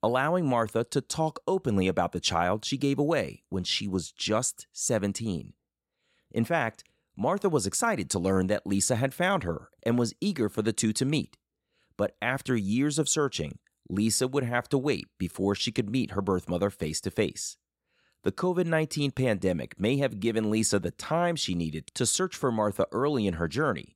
allowing Martha to talk openly about the child she gave away when she was just 17. In fact, Martha was excited to learn that Lisa had found her and was eager for the two to meet. But after years of searching, Lisa would have to wait before she could meet her birth mother face to face. The COVID 19 pandemic may have given Lisa the time she needed to search for Martha early in her journey,